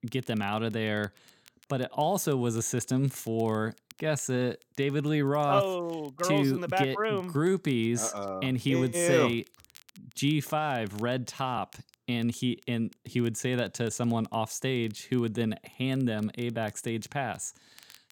get them out of there." But it also was a system for guess it David Lee Roth oh, girls to in the back get room. groupies, Uh-oh. and he Ew. would say. G5 red top and he and he would say that to someone off stage who would then hand them a backstage pass